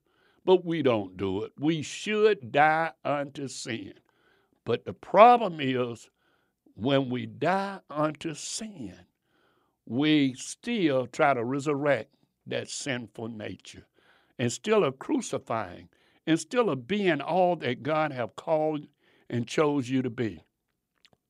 but we don't do it. We should die unto sin, but the problem is, when we die unto sin, we still try to resurrect that sinful nature, and still are crucifying. Instead of being all that God have called and chose you to be.